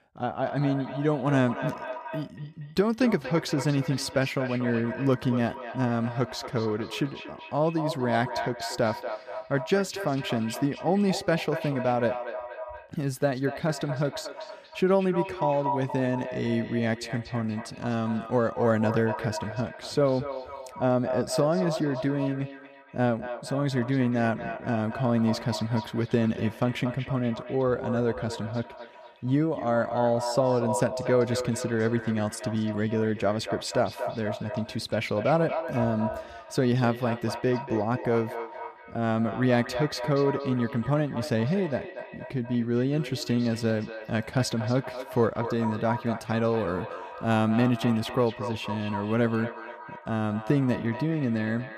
I, I mean, you don't want to, don't think of hooks as anything special when you're looking at um, hooks code. It should, all these React hooks stuff are just functions. The only special thing about it is that your custom hooks should only be called within a react component um, or or another custom hook so um, so long as you're doing uh, so long as you're doing that uh, calling these custom hooks within a function component or another custom hook you are all solid and set to go just consider everything else to be regular javascript stuff there's nothing too special about it um, so you have like this big block of um, react hooks code in your component and you say hey that it could be really interesting as a, a custom hook for updating the document title or um, managing the scroll position or whatever um, thing that you're doing in there.